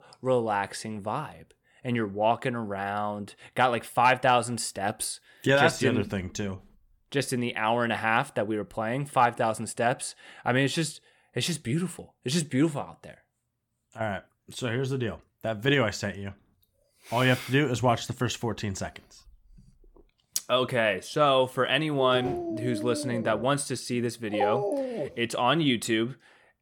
relaxing vibe. And you're walking around. Got like five thousand steps. Yeah, that's the other thing too. Just in the hour and a half that we were playing, five thousand steps. I mean, it's just it's just beautiful. It's just beautiful out there. All right. So here's the deal. That video I sent you. All you have to do is watch the first 14 seconds. Okay. So for anyone who's listening that wants to see this video, it's on YouTube